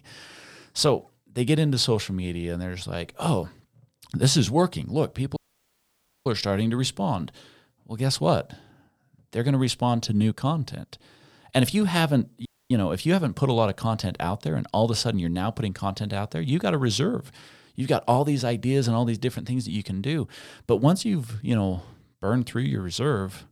So, they get into social media and they're just like, "Oh, this is working. Look, people are starting to respond." Well, guess what? They're going to respond to new content. And if you haven't, you know, if you haven't put a lot of content out there and all of a sudden you're now putting content out there, you got to reserve You've got all these ideas and all these different things that you can do. But once you've, you know, burned through your reserve,